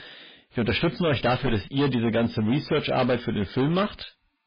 wir unterstützen euch dafür, dass ihr diese ganze Research-Arbeit für den Film macht?